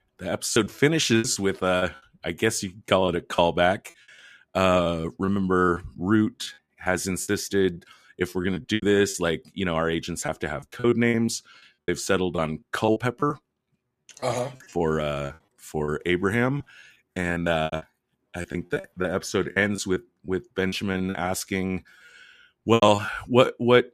the episode finishes with a, I guess you could call it a callback uh, remember, root has insisted if we're gonna do this, like you know our agents have to have code names. they've settled on Culpepper uh-huh. for uh, for Abraham, and uh, I think that the episode ends with with Benjamin asking well what what